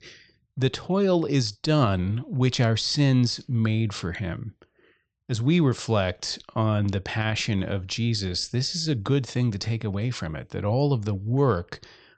The toil is done which our sins made for him. As we reflect on the passion of Jesus, this is a good thing to take away from it that all of the work